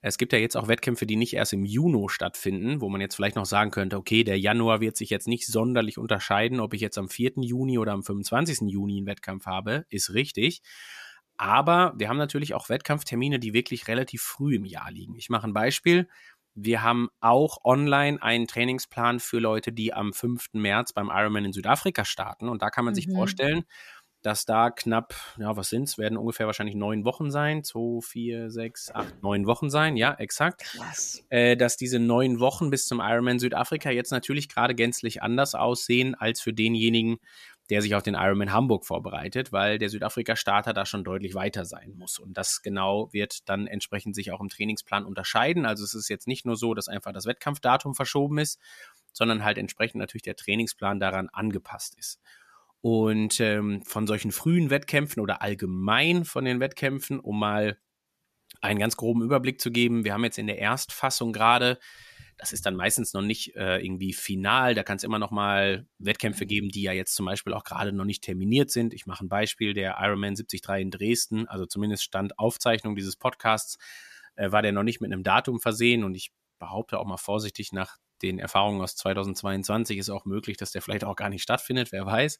es gibt ja jetzt auch Wettkämpfe, die nicht erst im Juni stattfinden, wo man jetzt vielleicht noch sagen könnte, okay, der Januar wird sich jetzt nicht sonderlich unterscheiden, ob ich jetzt am 4. Juni oder am 25. Juni einen Wettkampf habe, ist richtig. Aber wir haben natürlich auch Wettkampftermine, die wirklich relativ früh im Jahr liegen. Ich mache ein Beispiel. Wir haben auch online einen Trainingsplan für Leute, die am 5. März beim Ironman in Südafrika starten. Und da kann man mhm. sich vorstellen, dass da knapp, ja, was sind es, werden ungefähr wahrscheinlich neun Wochen sein, zwei, vier, sechs, acht, neun Wochen sein, ja, exakt. Yes. Äh, dass diese neun Wochen bis zum Ironman Südafrika jetzt natürlich gerade gänzlich anders aussehen als für denjenigen, der sich auf den Ironman Hamburg vorbereitet, weil der Südafrika-Starter da schon deutlich weiter sein muss. Und das genau wird dann entsprechend sich auch im Trainingsplan unterscheiden. Also es ist jetzt nicht nur so, dass einfach das Wettkampfdatum verschoben ist, sondern halt entsprechend natürlich der Trainingsplan daran angepasst ist. Und ähm, von solchen frühen Wettkämpfen oder allgemein von den Wettkämpfen, um mal einen ganz groben Überblick zu geben, wir haben jetzt in der Erstfassung gerade, das ist dann meistens noch nicht äh, irgendwie final, da kann es immer noch mal Wettkämpfe geben, die ja jetzt zum Beispiel auch gerade noch nicht terminiert sind. Ich mache ein Beispiel, der Ironman 73 in Dresden, also zumindest stand Aufzeichnung dieses Podcasts, äh, war der noch nicht mit einem Datum versehen und ich behaupte auch mal vorsichtig nach... Den Erfahrungen aus 2022 ist auch möglich, dass der vielleicht auch gar nicht stattfindet, wer weiß.